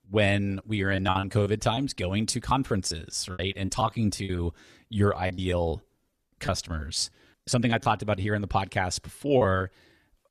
When we are in non COVID times, going to conferences, right? And talking to your ideal customers. Something I talked about here in the podcast before,